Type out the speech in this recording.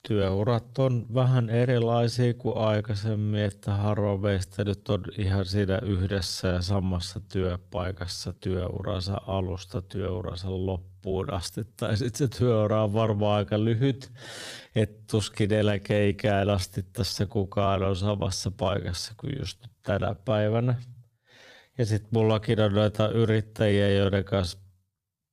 työurat on vähän erilaisia kuin aikaisemmin, että harva veistänyt on ihan siinä yhdessä ja samassa työpaikassa työuransa alusta työuransa loppuun asti. Tai sitten se työura on varmaan aika lyhyt, että tuskin eläkeikään asti tässä kukaan ei ole samassa paikassa kuin just nyt tänä päivänä. Ja sitten mullakin on noita yrittäjiä, joiden